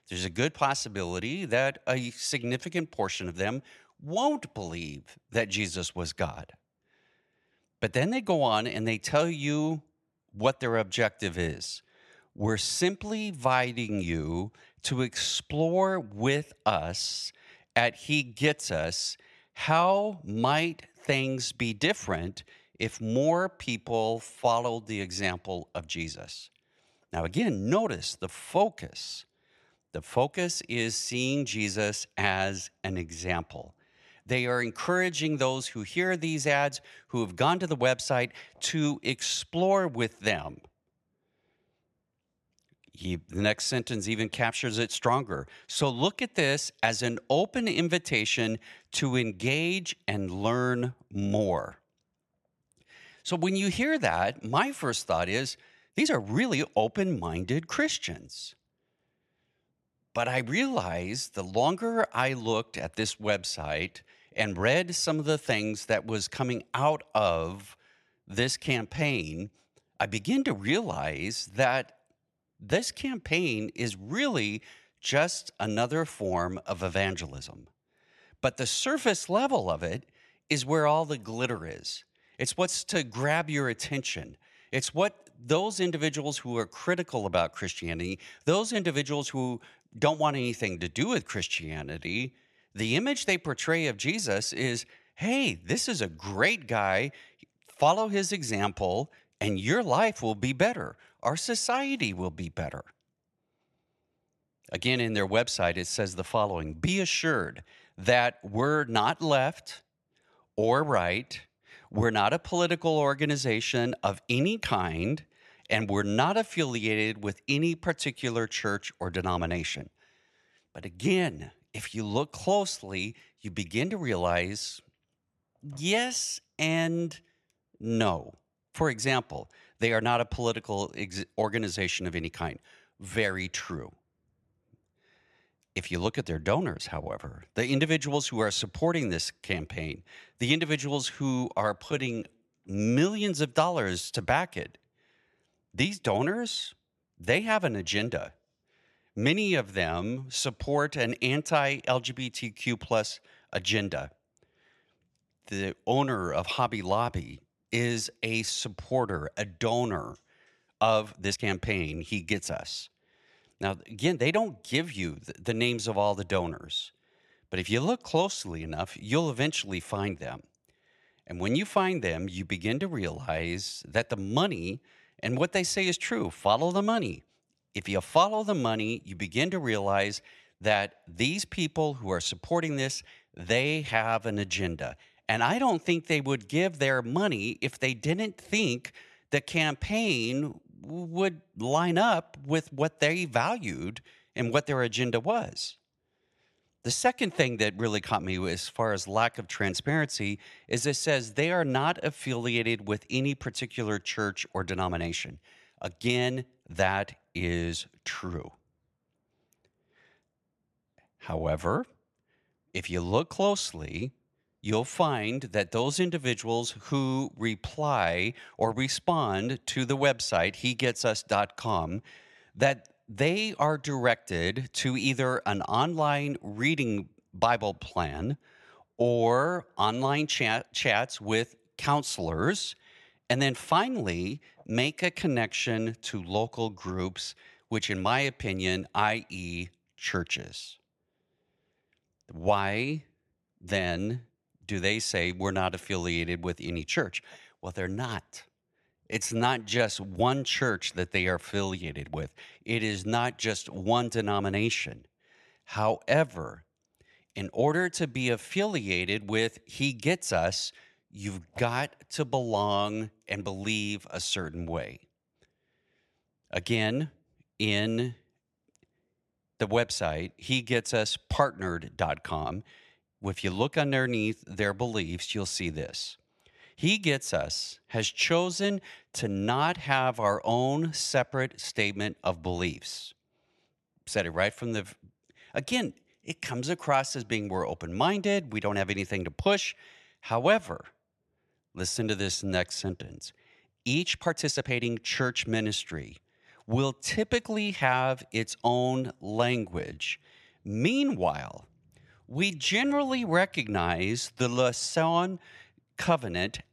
There's a good possibility that a significant portion of them, won't believe that Jesus was God. But then they go on and they tell you what their objective is. We're simply inviting you to explore with us at He Gets Us how might things be different if more people followed the example of Jesus. Now, again, notice the focus. The focus is seeing Jesus as an example. They are encouraging those who hear these ads, who have gone to the website, to explore with them. The next sentence even captures it stronger. So look at this as an open invitation to engage and learn more. So when you hear that, my first thought is these are really open minded Christians but i realized the longer i looked at this website and read some of the things that was coming out of this campaign i begin to realize that this campaign is really just another form of evangelism but the surface level of it is where all the glitter is it's what's to grab your attention it's what those individuals who are critical about christianity those individuals who don't want anything to do with Christianity. The image they portray of Jesus is hey, this is a great guy. Follow his example, and your life will be better. Our society will be better. Again, in their website, it says the following be assured that we're not left or right, we're not a political organization of any kind, and we're not affiliated with any particular church or denomination. But again, if you look closely, you begin to realize yes and no. For example, they are not a political organization of any kind. Very true. If you look at their donors, however, the individuals who are supporting this campaign, the individuals who are putting millions of dollars to back it, these donors, they have an agenda. Many of them support an anti LGBTQ agenda. The owner of Hobby Lobby is a supporter, a donor of this campaign. He gets us. Now, again, they don't give you the names of all the donors, but if you look closely enough, you'll eventually find them. And when you find them, you begin to realize that the money and what they say is true follow the money. If you follow the money, you begin to realize that these people who are supporting this, they have an agenda. And I don't think they would give their money if they didn't think the campaign would line up with what they valued and what their agenda was. The second thing that really caught me as far as lack of transparency is it says they are not affiliated with any particular church or denomination. Again, that is true however if you look closely you'll find that those individuals who reply or respond to the website hegetsus.com that they are directed to either an online reading bible plan or online chat, chats with counselors and then finally, make a connection to local groups, which, in my opinion, i.e., churches. Why then do they say we're not affiliated with any church? Well, they're not. It's not just one church that they are affiliated with, it is not just one denomination. However, in order to be affiliated with He Gets Us, You've got to belong and believe a certain way. Again, in the website, he gets us partnered.com. If you look underneath their beliefs, you'll see this. He gets us, has chosen to not have our own separate statement of beliefs. said it right from the Again, it comes across as being we're open-minded. We don't have anything to push. However, Listen to this next sentence. Each participating church ministry will typically have its own language. Meanwhile, we generally recognize the Lausanne Covenant